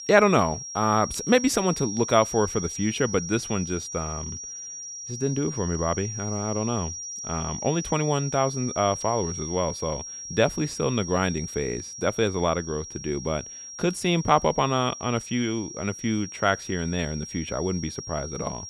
yeah I don't know uh maybe someone to look out for for the future but this one just um just didn't do it for me Bobby I don't I don't know um, only twenty one thousand uh, followers as well, so definitely still in the grinding phase. Definitely has a lot of growth to do, but could see him pop up on a on a few on a few tracks here and there in the future. I wouldn't be surprised at all.